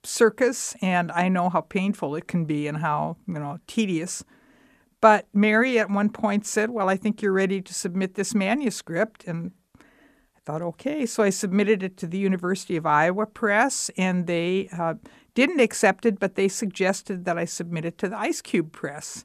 circus, and I know how painful it can be and how you know tedious. But Mary, at one point, said, "Well, I think you're ready to submit this manuscript," and I thought, "Okay." So I submitted it to the University of Iowa Press, and they. Uh, didn't accept it, but they suggested that I submit it to the Ice Cube Press,